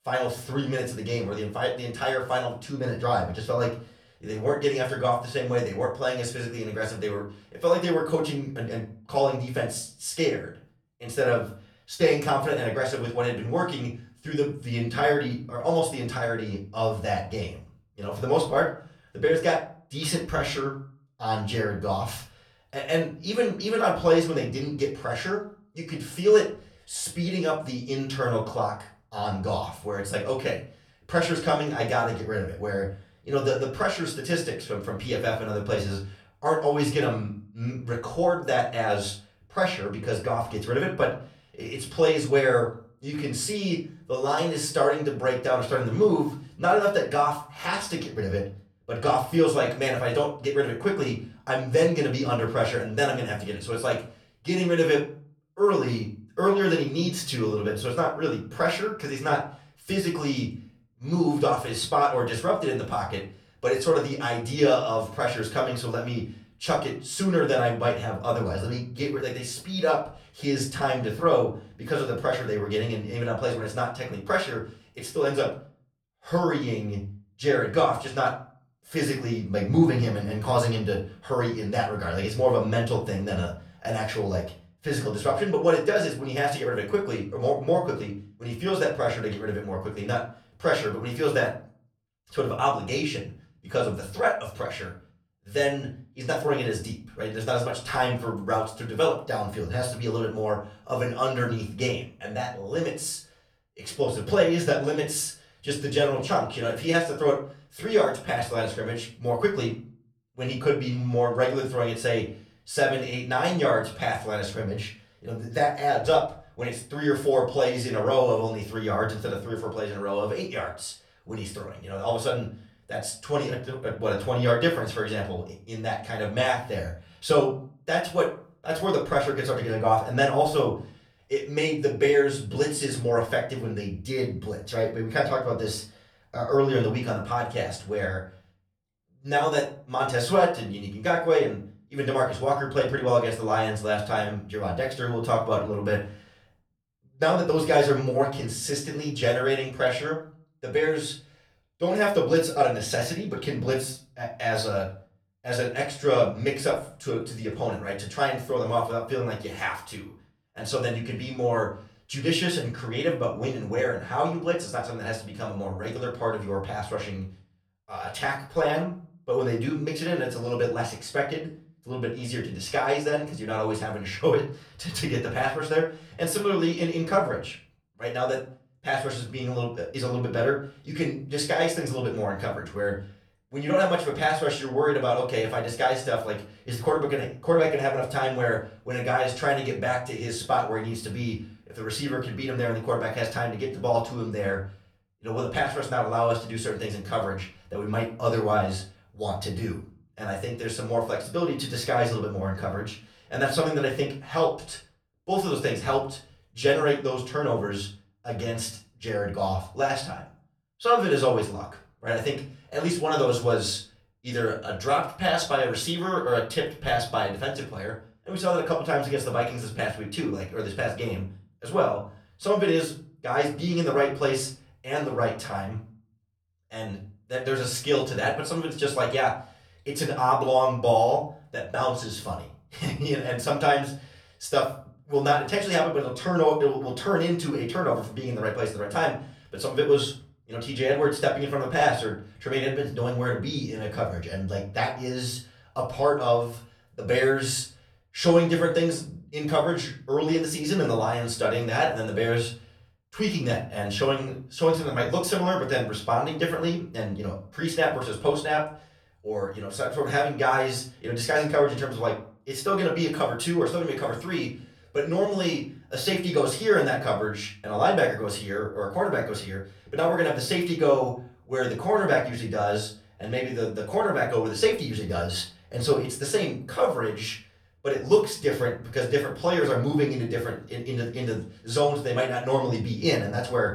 Final three minutes of the game, or the the entire final two minute drive, it just felt like they weren't getting after Goff the same way. They weren't playing as physically and aggressive. They were. It felt like they were coaching and, and calling defense scared instead of staying confident and aggressive with what had been working through the the entirety or almost the entirety of that game. You know, for the most part, the Bears got decent pressure on Jared Goff, and, and even even on plays when they didn't get pressure, you could feel it speeding up the internal clock. On golf, where it's like, okay, pressure's coming, I gotta get rid of it. Where, you know, the, the pressure statistics from, from PFF and other places aren't always gonna m- record that as pressure because golf gets rid of it, but it's plays where you can see the line is starting to break down or starting to move. Not enough that golf has to get rid of it, but golf feels like, man, if I don't get rid of it quickly, I'm then gonna be under pressure and then I'm gonna have to get it. So it's like getting rid of it early earlier than he needs to a little bit. So it's not really pressure, because he's not physically moved off his spot or disrupted in the pocket, but it's sort of the idea of pressure is coming. So let me chuck it sooner than I might have otherwise. Let me get rid re- like they speed up his time to throw because of the pressure they were getting. And even on plays when it's not technically pressure, it still ends up hurrying Jared Goff, just not physically like moving him and, and causing him to hurry in that regard. Like it's more of a mental thing than a an actual like Physical disruption. But what it does is when he has to get rid of it quickly or more, more quickly, when he feels that pressure to get rid of it more quickly, not pressure, but when he feels that sort of obligation because of the threat of pressure, then he's not throwing it as deep, right? There's not as much time for routes to develop downfield. It has to be a little bit more of an underneath game. And that limits explosive plays, that limits just the general chunk. You know, if he has to throw it three yards past the line of scrimmage more quickly when he could be more regularly throwing it, say, Seven, eight, nine yards path line of scrimmage. You know th- that adds up when it's three or four plays in a row of only three yards instead of three or four plays in a row of eight yards when he's throwing. You know all of a sudden that's twenty. A, a, what a twenty-yard difference, for example, in, in that kind of math there. So that's what that's where the pressure could start to get off. And then also it made the Bears blitzes more effective when they did blitz, right? We kind of talked about this uh, earlier in the week on the podcast where now that Montez Sweat and Unique Ngakwe and even Demarcus Walker played pretty well against the Lions last time. Jervon Dexter, who we'll talk about in a little bit. Now that those guys are more consistently generating pressure, the Bears don't have to blitz out of necessity, but can blitz as a as an extra mix up to, to the opponent, right? To try and throw them off without feeling like you have to. And so then you can be more judicious and creative about when and where and how you blitz. It's not something that has to become a more regular part of your pass rushing uh, attack plan. But when they do mix it in, it's a little bit less expected it's a little bit easier to disguise then because you're not always having to show it to, to get the pass rush there and similarly in, in coverage right now that pass rush is being a little, is a little bit better you can disguise things a little bit more in coverage where when you don't have much of a pass rush you're worried about okay if i disguise stuff like is the quarterback going quarterback to have enough time where when a guy is trying to get back to his spot where he needs to be if the receiver can beat him there and the quarterback has time to get the ball to him there you know will the pass rush not allow us to do certain things in coverage that we might otherwise want to do and i think there's some more flexibility to disguise a little bit more in coverage and that's something that i think helped both of those things helped generate those turnovers against Jared Goff last time some of it is always luck right i think at least one of those was either a dropped pass by a receiver or a tipped pass by a defensive player and we saw that a couple of times against the vikings this past week too like or this past game as well some of it is guys being in the right place and the right time and that there's a skill to that but some of it's just like yeah it's an oblong ball that bounces funny, and sometimes stuff will not intentionally happen, but it'll turn. It will turn into a turnover from being in the right place at the right time. But some of it was, you know, T.J. Edwards stepping in front of a pass or Tremaine Edmonds knowing where to be in a coverage, and like that is a part of the Bears showing different things in coverage early in the season, and the Lions studying that, and then the Bears tweaking that and showing showing something that might look similar, but then responding differently, and you know, pre-snap versus post-snap. Or you know, sort of having guys you know disguising coverage in terms of like it's still going to be a cover two or still going to be a cover three, but normally a safety goes here in that coverage and a linebacker goes here or a cornerback goes here, but now we're going to have the safety go where the cornerback usually does and maybe the the cornerback go where the safety usually does, and so it's the same coverage, but it looks different because different players are moving into different in, into into zones they might not normally be in, and that's where